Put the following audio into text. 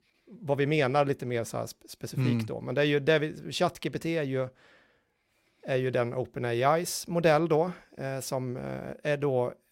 vad vi menar lite mer så här specifikt. Mm. Då. Men ChatGPT är ju, är ju den OpenAI-modell eh, som eh, är då